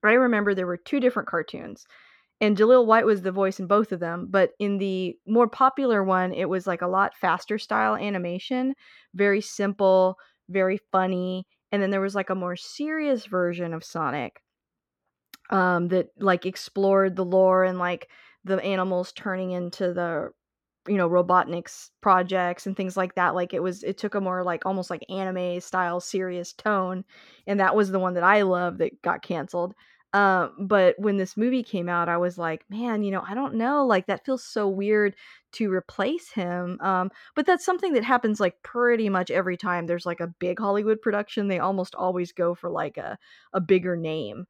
I remember there were two different cartoons, and Dalil White was the voice in both of them. But in the more popular one, it was like a lot faster style animation, very simple, very funny. And then there was like a more serious version of Sonic um, that like explored the lore and like the animals turning into the you know, Robotnik's projects and things like that. Like, it was, it took a more like almost like anime style serious tone. And that was the one that I love that got canceled. Um, but when this movie came out, I was like, man, you know, I don't know. Like, that feels so weird to replace him. Um, but that's something that happens like pretty much every time there's like a big Hollywood production. They almost always go for like a, a bigger name.